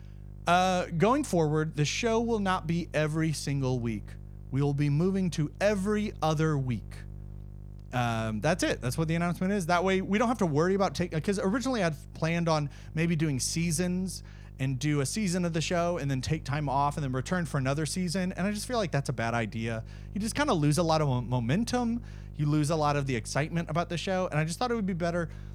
going forward, the show will not be every single week. We will be moving to every other week. Um, that's it. That's what the announcement is. That way, we don't have to worry about taking... Because originally, I would planned on maybe doing seasons... And do a season of the show and then take time off and then return for another season. And I just feel like that's a bad idea. You just kind of lose a lot of momentum. You lose a lot of the excitement about the show. And I just thought it would be better